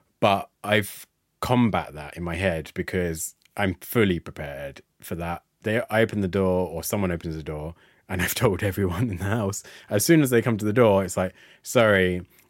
But I've combat that in my head because I'm fully prepared for that. They I open the door or someone opens the door and I've told everyone in the house. As soon as they come to the door, it's like, sorry,